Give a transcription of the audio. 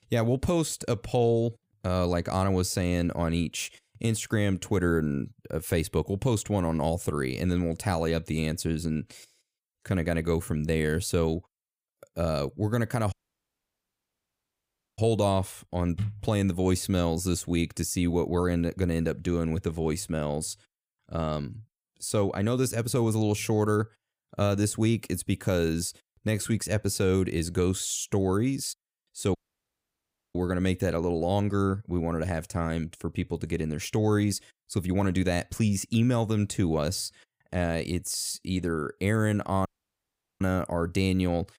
Yeah, we'll post a poll, uh, like Anna was saying, on each Instagram, Twitter, and Facebook. We'll post one on all three, and then we'll tally up the answers and kind of kind of go from there. So uh, we're gonna kind of hold off on playing the voicemails this week to see what we're gonna end up doing with the voicemails. Um, so I know this episode was a little shorter. Uh, this week, it's because next week's episode is ghost stories. So we're going to make that a little longer. We wanted to have time for people to get in their stories. So if you want to do that, please email them to us. Uh, it's either Aaron, Anna, or Daniel